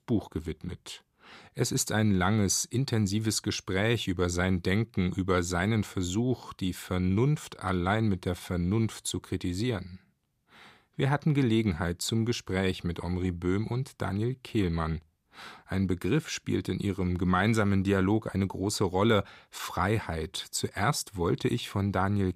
Buch gewidmet. Es ist ein langes, intensives Gespräch über sein Denken, über seinen Versuch, die Vernunft allein mit der Vernunft zu kritisieren. Wir hatten Gelegenheit zum Gespräch mit Omri Böhm und Daniel Kehlmann. Ein Begriff spielt in ihrem gemeinsamen Dialog eine große Rolle Freiheit. Zuerst wollte ich von Daniel